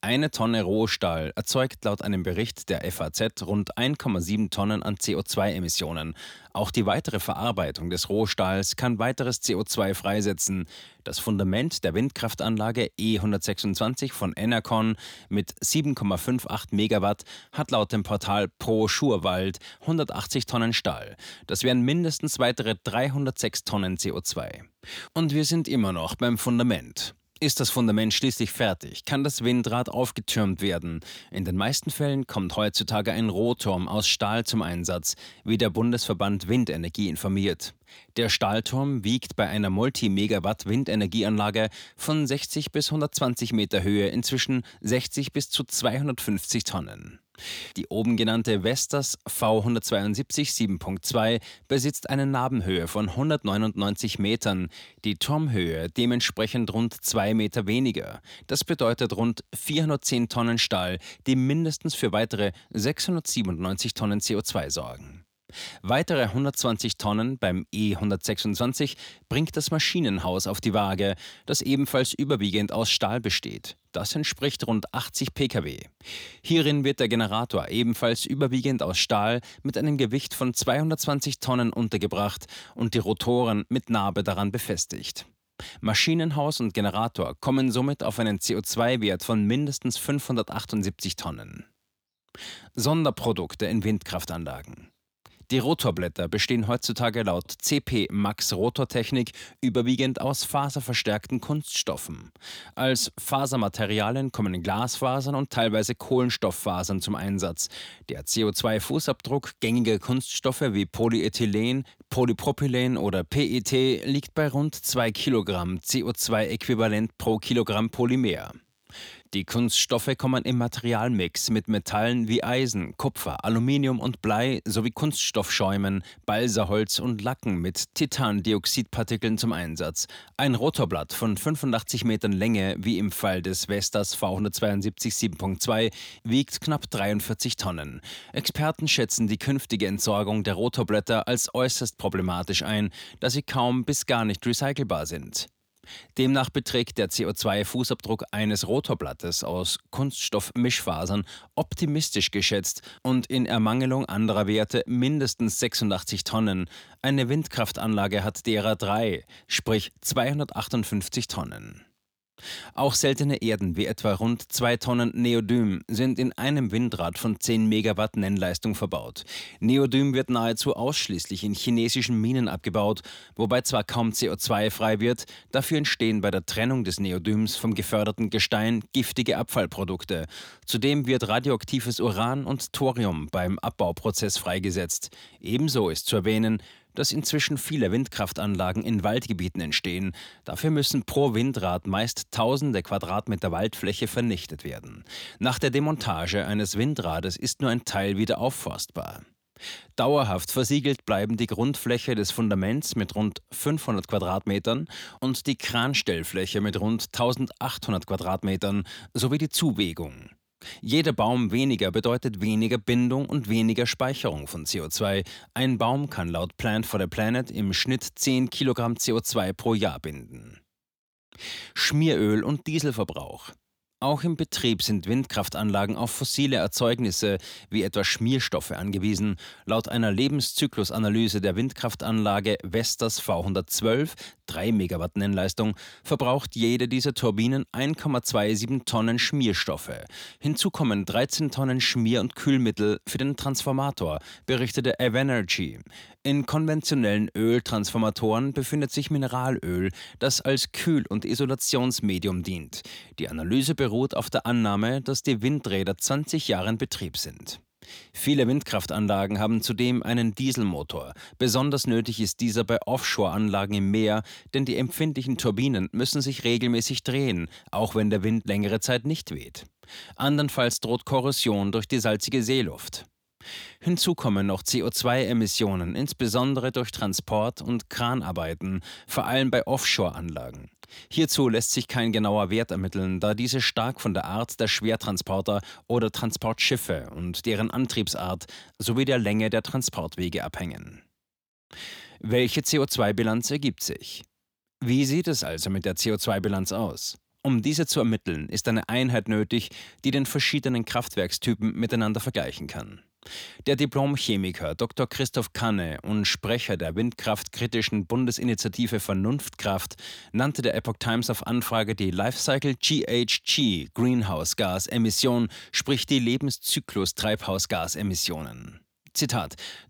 Eine Tonne Rohstahl erzeugt laut einem Bericht der FAZ rund 1,7 Tonnen an CO2-Emissionen. Auch die weitere Verarbeitung des Rohstahls kann weiteres CO2 freisetzen. Das Fundament der Windkraftanlage E126 von Enercon mit 7,58 Megawatt hat laut dem Portal Pro Schurwald 180 Tonnen Stahl. Das wären mindestens weitere 306 Tonnen CO2. Und wir sind immer noch beim Fundament. Ist das Fundament schließlich fertig, kann das Windrad aufgetürmt werden. In den meisten Fällen kommt heutzutage ein Rohturm aus Stahl zum Einsatz, wie der Bundesverband Windenergie informiert. Der Stahlturm wiegt bei einer Multimegawatt Windenergieanlage von 60 bis 120 Meter Höhe, inzwischen 60 bis zu 250 Tonnen. Die oben genannte Vestas V172 7.2 besitzt eine Narbenhöhe von 199 Metern, die Turmhöhe dementsprechend rund 2 Meter weniger. Das bedeutet rund 410 Tonnen Stahl, die mindestens für weitere 697 Tonnen CO2 sorgen. Weitere 120 Tonnen beim E126 bringt das Maschinenhaus auf die Waage, das ebenfalls überwiegend aus Stahl besteht. Das entspricht rund 80 Pkw. Hierin wird der Generator ebenfalls überwiegend aus Stahl mit einem Gewicht von 220 Tonnen untergebracht und die Rotoren mit Narbe daran befestigt. Maschinenhaus und Generator kommen somit auf einen CO2-Wert von mindestens 578 Tonnen. Sonderprodukte in Windkraftanlagen die Rotorblätter bestehen heutzutage laut CP Max Rotortechnik überwiegend aus faserverstärkten Kunststoffen. Als Fasermaterialien kommen Glasfasern und teilweise Kohlenstofffasern zum Einsatz. Der CO2-Fußabdruck gängiger Kunststoffe wie Polyethylen, Polypropylen oder PET liegt bei rund 2 kg CO2-Äquivalent pro Kilogramm Polymer. Die Kunststoffe kommen im Materialmix mit Metallen wie Eisen, Kupfer, Aluminium und Blei sowie Kunststoffschäumen, Balsaholz und Lacken mit Titandioxidpartikeln zum Einsatz. Ein Rotorblatt von 85 Metern Länge, wie im Fall des Vestas V172 7.2, wiegt knapp 43 Tonnen. Experten schätzen die künftige Entsorgung der Rotorblätter als äußerst problematisch ein, da sie kaum bis gar nicht recycelbar sind. Demnach beträgt der CO2-Fußabdruck eines Rotorblattes aus Kunststoffmischfasern optimistisch geschätzt und in Ermangelung anderer Werte mindestens 86 Tonnen. Eine Windkraftanlage hat derer drei, sprich 258 Tonnen. Auch seltene Erden wie etwa rund 2 Tonnen Neodym sind in einem Windrad von 10 Megawatt Nennleistung verbaut. Neodym wird nahezu ausschließlich in chinesischen Minen abgebaut, wobei zwar kaum CO2 frei wird, dafür entstehen bei der Trennung des Neodyms vom geförderten Gestein giftige Abfallprodukte. Zudem wird radioaktives Uran und Thorium beim Abbauprozess freigesetzt. Ebenso ist zu erwähnen, dass inzwischen viele Windkraftanlagen in Waldgebieten entstehen. Dafür müssen pro Windrad meist Tausende Quadratmeter Waldfläche vernichtet werden. Nach der Demontage eines Windrades ist nur ein Teil wieder aufforstbar. Dauerhaft versiegelt bleiben die Grundfläche des Fundaments mit rund 500 Quadratmetern und die Kranstellfläche mit rund 1800 Quadratmetern sowie die Zuwägung. Jeder Baum weniger bedeutet weniger Bindung und weniger Speicherung von CO2. Ein Baum kann laut Plant for the Planet im Schnitt 10 kg CO2 pro Jahr binden. Schmieröl und Dieselverbrauch. Auch im Betrieb sind Windkraftanlagen auf fossile Erzeugnisse, wie etwa Schmierstoffe, angewiesen. Laut einer Lebenszyklusanalyse der Windkraftanlage Vestas V112. 3 Megawatt in Leistung verbraucht jede dieser Turbinen 1,27 Tonnen Schmierstoffe. Hinzu kommen 13 Tonnen Schmier- und Kühlmittel für den Transformator, berichtete Avenergy. In konventionellen Öltransformatoren befindet sich Mineralöl, das als Kühl- und Isolationsmedium dient. Die Analyse beruht auf der Annahme, dass die Windräder 20 Jahre in Betrieb sind. Viele Windkraftanlagen haben zudem einen Dieselmotor, besonders nötig ist dieser bei Offshore Anlagen im Meer, denn die empfindlichen Turbinen müssen sich regelmäßig drehen, auch wenn der Wind längere Zeit nicht weht. Andernfalls droht Korrosion durch die salzige Seeluft. Hinzu kommen noch CO2-Emissionen, insbesondere durch Transport- und Kranarbeiten, vor allem bei Offshore-Anlagen. Hierzu lässt sich kein genauer Wert ermitteln, da diese stark von der Art der Schwertransporter oder Transportschiffe und deren Antriebsart sowie der Länge der Transportwege abhängen. Welche CO2-Bilanz ergibt sich? Wie sieht es also mit der CO2-Bilanz aus? Um diese zu ermitteln, ist eine Einheit nötig, die den verschiedenen Kraftwerkstypen miteinander vergleichen kann. Der Diplomchemiker Dr. Christoph Kanne und Sprecher der windkraftkritischen Bundesinitiative Vernunftkraft nannte der Epoch Times auf Anfrage die Lifecycle GHG Greenhouse Gas emission sprich die Lebenszyklus Treibhausgasemissionen. Zitat.